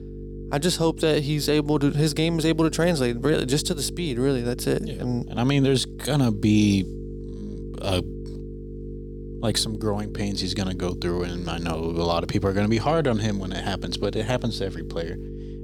i just hope that he's able to his game is able to translate really, just to the speed really that's it yeah. and-, and i mean there's gonna be a, like some growing pains he's gonna go through and i know a lot of people are gonna be hard on him when it happens but it happens to every player